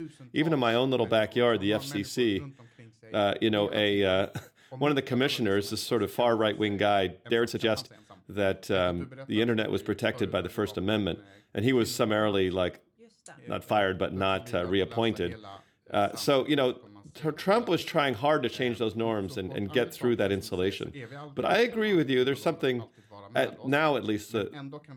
Even in my own little backyard, the FCC, uh, you know, a uh, one of the commissioners, this sort of far right wing guy, dared suggest that um, the internet was protected by the First Amendment, and he was summarily like. Not fired, but not uh, reappointed. Uh, so you know, T- Trump was trying hard to change those norms and, and get through that insulation. But I agree with you. There's something, at now at least, that uh,